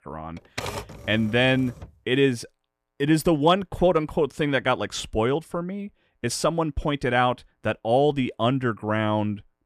on, and then it is, it is the one quote unquote thing that got like spoiled for me is someone pointed out that all the underground